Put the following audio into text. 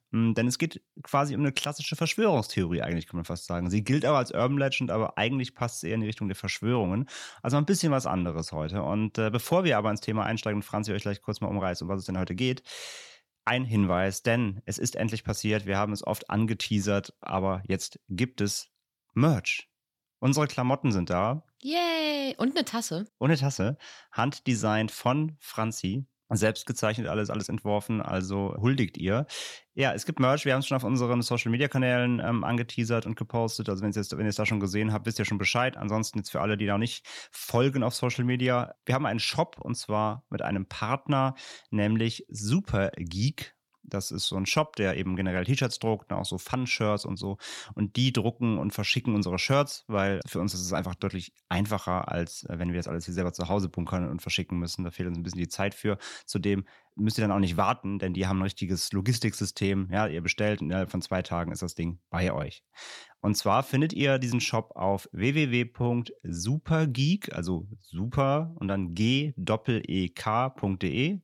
Denn es geht quasi um eine klassische Verschwörungstheorie, eigentlich, kann man fast sagen. Sie gilt aber als Urban Legend, aber eigentlich passt sie eher in die Richtung der Verschwörungen. Also ein bisschen was anderes heute. Und bevor wir aber ins Thema einsteigen und Franzi ich euch gleich kurz mal umreißen, um was es denn heute geht, ein Hinweis, denn es ist endlich passiert. Wir haben es oft angeteasert, aber jetzt gibt es Merch. Unsere Klamotten sind da. Yay! Und eine Tasse. Und eine Tasse. Handdesign von Franzi. Selbstgezeichnet alles, alles entworfen. Also huldigt ihr. Ja, es gibt Merch. Wir haben es schon auf unseren Social-Media-Kanälen ähm, angeteasert und gepostet. Also wenn ihr es da schon gesehen habt, wisst ihr schon Bescheid. Ansonsten jetzt für alle, die noch nicht folgen auf Social Media. Wir haben einen Shop und zwar mit einem Partner, nämlich Super Geek. Das ist so ein Shop, der eben generell T-Shirts druckt und auch so Fun-Shirts und so. Und die drucken und verschicken unsere Shirts, weil für uns ist es einfach deutlich einfacher, als wenn wir das alles hier selber zu Hause bunkern können und verschicken müssen. Da fehlt uns ein bisschen die Zeit für. Zudem müsst ihr dann auch nicht warten, denn die haben ein richtiges Logistiksystem. Ja, ihr bestellt und innerhalb von zwei Tagen ist das Ding bei euch. Und zwar findet ihr diesen Shop auf www.supergeek, also super und dann g-doppel-e-k.de.